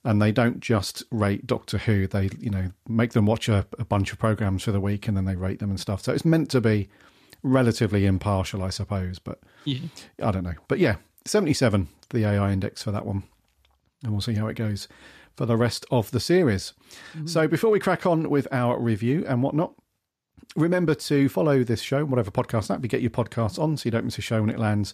And they don't just rate Doctor Who. They, you know, make them watch a, a bunch of programs for the week and then they rate them and stuff. So it's meant to be relatively impartial, I suppose. But yeah. I don't know. But yeah, 77, the AI index for that one. And we'll see how it goes for the rest of the series. Mm-hmm. So before we crack on with our review and whatnot, remember to follow this show whatever podcast app you get your podcast on so you don't miss a show when it lands